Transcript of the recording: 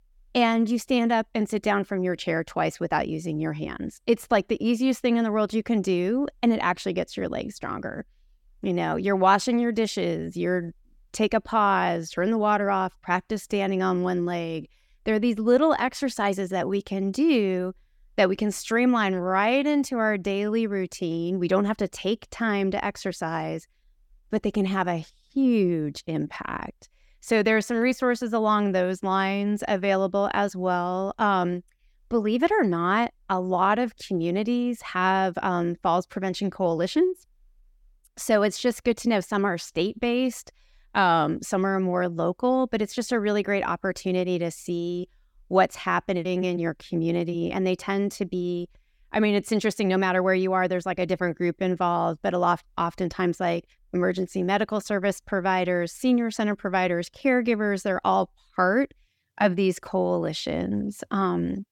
and you stand up and sit down from your chair twice without using your hands. It's like the easiest thing in the world you can do and it actually gets your legs stronger. You know, you're washing your dishes, you're take a pause, turn the water off, practice standing on one leg. There are these little exercises that we can do that we can streamline right into our daily routine. We don't have to take time to exercise, but they can have a huge impact so there are some resources along those lines available as well um, believe it or not a lot of communities have um, falls prevention coalitions so it's just good to know some are state based um, some are more local but it's just a really great opportunity to see what's happening in your community and they tend to be i mean it's interesting no matter where you are there's like a different group involved but a lot oftentimes like Emergency medical service providers, senior center providers, caregivers, they're all part of these coalitions. Um,